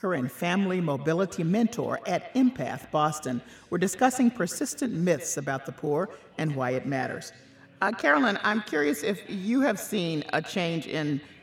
and family mobility mentor at Empath Boston. We're discussing persistent myths about the poor and why it matters. Uh, Carolyn, I'm curious if you have seen a change in